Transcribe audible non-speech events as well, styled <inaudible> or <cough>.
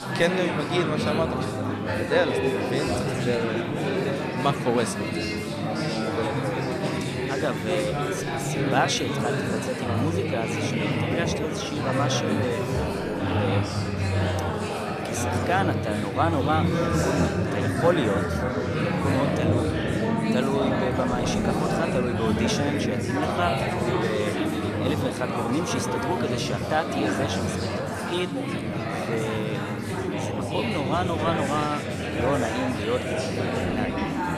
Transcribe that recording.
כן גם עם הגיל, מה שאמרת, כשאתה גדל, אז אתה מבין קצת יותר uh, מה קורה סביבך <מת> עם כל הדברים. אגב, הסיבה שהתחלתי לצאת עם המוזיקה זה שבאמת הרגשתי איזושהי רמה של... Uh, uh, כשחקן אתה נורא נורא במקום, אתה יכול להיות במקום מאוד תלוי. תלוי בבמאי שייקח אותך, תלוי באודישן שיתאים לך, mm-hmm. תלוי באלף ואחד גורמים שיסתדרו כדי שאתה תהיה זה שמשחק את התפקיד. נכון. וזה מקום נורא נורא נורא לא נעים להיות בו, בעיניי.